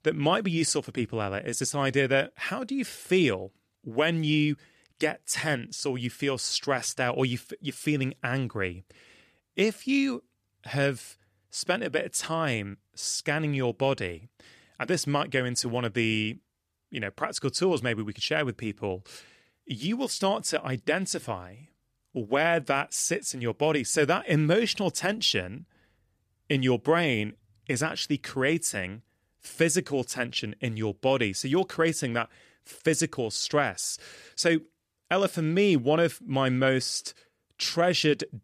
that might be useful for people Ella, is this idea that how do you feel when you get tense or you feel stressed out or you, you're feeling angry if you have spent a bit of time scanning your body and this might go into one of the you know practical tools maybe we could share with people you will start to identify. Where that sits in your body. So, that emotional tension in your brain is actually creating physical tension in your body. So, you're creating that physical stress. So, Ella, for me, one of my most treasured